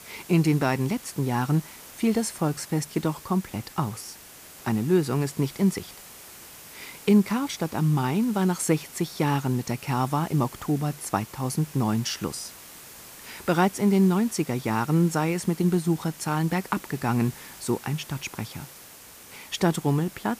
In den beiden letzten Jahren fiel das Volksfest jedoch komplett aus. Eine Lösung ist nicht in Sicht. In Karlstadt am Main war nach 60 Jahren mit der Kerwa im Oktober 2009 Schluss. Bereits in den 90er Jahren sei es mit den Besucherzahlen bergab gegangen, so ein Stadtsprecher. Statt